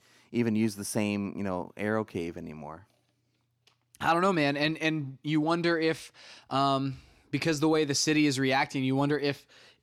even use the same you know arrow cave anymore i don't know man and and you wonder if um because the way the city is reacting you wonder if